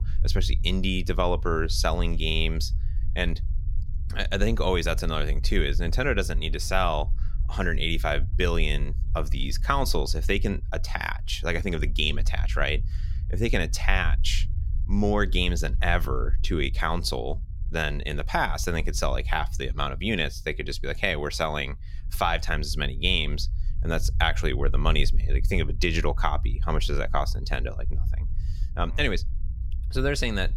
especially indie developers selling games. And I think always that's another thing too, is Nintendo doesn't need to sell 185 billion of these consoles. If they can attach, like I think of the game attach, right? If they can attach more games than ever to a console than in the past, then they could sell like half the amount of units. They could just be like, hey, we're selling five times as many games. And that's actually where the money is made. Like, think of a digital copy. How much does that cost Nintendo? Like nothing. Um, anyways, so they're saying that